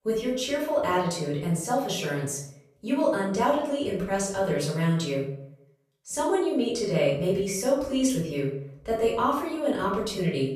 with your cheerful attitude and self-assurance you will undoubtedly impress others around you someone you meet today may be so pleased with you that they offer you an opportunity